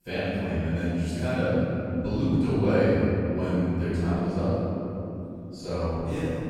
fan acclaim, and then just kind of blooped away when their time was up. So yeah,